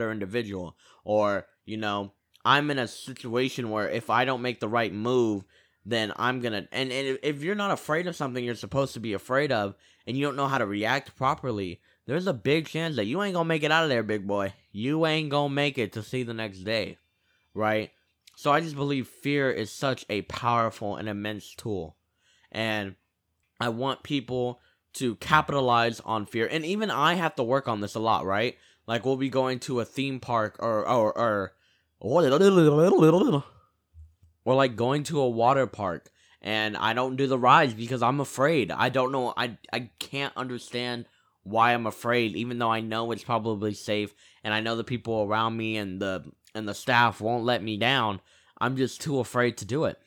individual. Or, you know, I'm in a situation where if I don't make the right move, then i'm going to and, and if, if you're not afraid of something you're supposed to be afraid of and you don't know how to react properly there's a big chance that you ain't going to make it out of there big boy you ain't going to make it to see the next day right so i just believe fear is such a powerful and immense tool and i want people to capitalize on fear and even i have to work on this a lot right like we'll be going to a theme park or or or, or little, little, little, little, little, little or like going to a water park and i don't do the rides because i'm afraid i don't know I, I can't understand why i'm afraid even though i know it's probably safe and i know the people around me and the and the staff won't let me down i'm just too afraid to do it